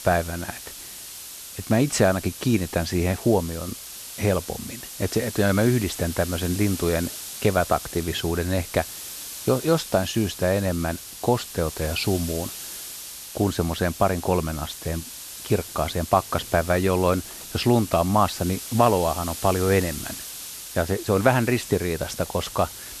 päivänä. Että et mä itse ainakin kiinnitän siihen huomioon helpommin. Että et mä yhdistän tämmöisen lintujen kevätaktiivisuuden ehkä jo, jostain syystä enemmän kosteuteen ja sumuun kuin semmoiseen parin kolmen asteen kirkkaaseen pakkaspäivään, jolloin jos lunta on maassa, niin valoahan on paljon enemmän. Ja se, se, on vähän ristiriitaista, koska,